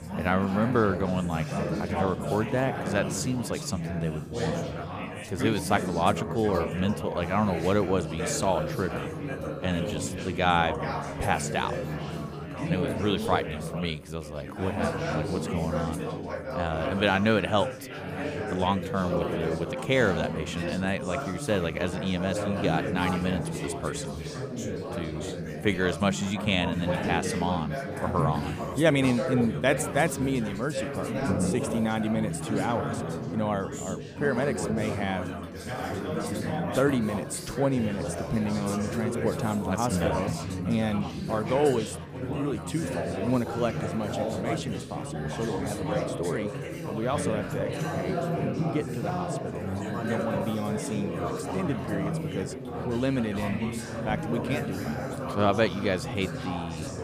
and I remember going like, "Did I record that? Because that seems like something they would want. Because it was psychological or mental. Like I don't know what it was, but you saw a trigger, and then just the guy passed out, and it was really frightening for me because I was like, "What happened? I'm like what's going on? Uh, but I know it helped long term with the with the care of that patient. And that, like you said, like as an EMS, you got ninety minutes with this person to figure as much as you can, and then you pass them on or mm-hmm. her on. Yeah, I mean, and, and that's that's me in the emergency department, mm-hmm. 60, 90 minutes, two hours. You know, our, our paramedics may have, you know, 30 minutes, 20 minutes, depending on the transport time to the that's hospital. Nuts. And our goal is really twofold. We want to collect as much information as possible so that we have a great story, but we also have to extricate and get to the hospital. We, we don't want to be on scene for extended periods because we're limited in, Fact that we can't do lab work. So I bet you guys hate the